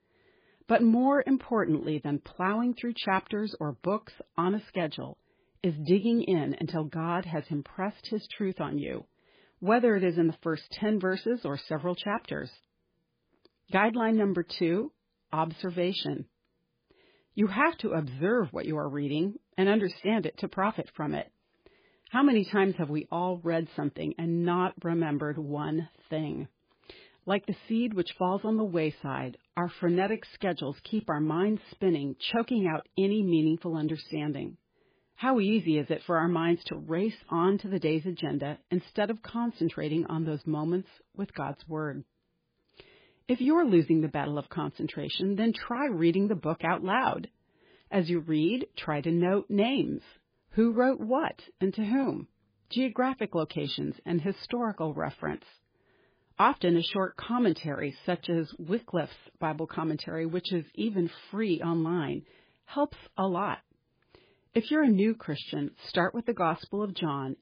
But more importantly than plowing through chapters or books on a schedule is digging in until God has impressed his truth on you. Whether it is in the first 10 verses or several chapters. Guideline number two observation. You have to observe what you are reading and understand it to profit from it. How many times have we all read something and not remembered one thing? Like the seed which falls on the wayside, our frenetic schedules keep our minds spinning, choking out any meaningful understanding. How easy is it for our minds to race on to the day's agenda instead of concentrating on those moments with God's Word? If you're losing the battle of concentration, then try reading the book out loud. As you read, try to note names who wrote what and to whom, geographic locations, and historical reference. Often, a short commentary, such as Wycliffe's Bible commentary, which is even free online, helps a lot. If you're a new Christian, start with the Gospel of John